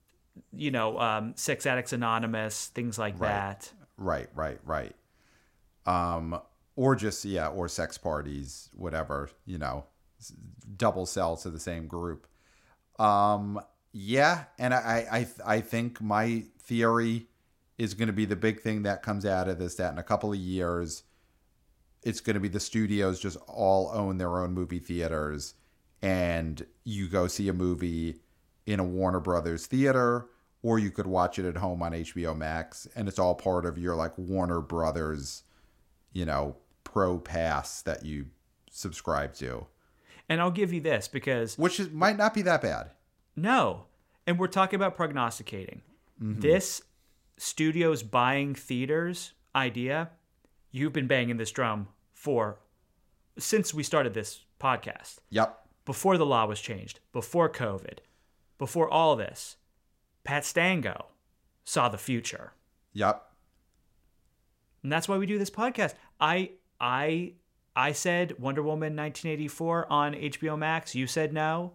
you know um, sex addicts anonymous things like right. that right right right um, or just yeah or sex parties whatever you know double cells to the same group um, yeah and I, I i think my theory is going to be the big thing that comes out of this that in a couple of years it's going to be the studios just all own their own movie theaters, and you go see a movie in a Warner Brothers theater, or you could watch it at home on HBO Max, and it's all part of your like Warner Brothers, you know, pro pass that you subscribe to. And I'll give you this because. Which is, might not be that bad. No. And we're talking about prognosticating mm-hmm. this studios buying theaters idea. You've been banging this drum for since we started this podcast. Yep. Before the law was changed, before COVID, before all this, Pat Stango saw the future. Yep. And that's why we do this podcast. I I I said Wonder Woman 1984 on HBO Max. You said no?